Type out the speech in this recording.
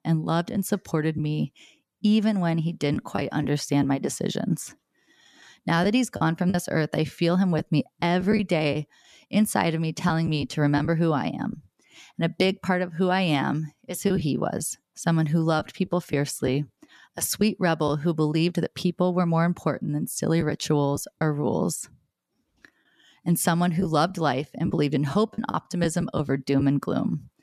and loved and supported me, even when he didn't quite understand my decisions. Now that he's gone from this earth, I feel him with me every day inside of me, telling me to remember who I am. And a big part of who I am is who he was someone who loved people fiercely. A sweet rebel who believed that people were more important than silly rituals or rules. And someone who loved life and believed in hope and optimism over doom and gloom.